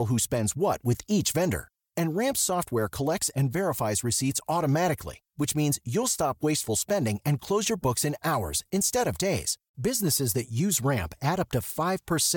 who spends what with each vendor and ramp's software collects and verifies receipts automatically which means you'll stop wasteful spending and close your books in hours instead of days businesses that use ramp add up to